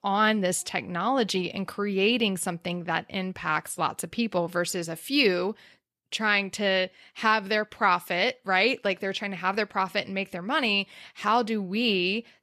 on this technology and creating something that impacts lots of people versus a few. Trying to have their profit, right? Like they're trying to have their profit and make their money. How do we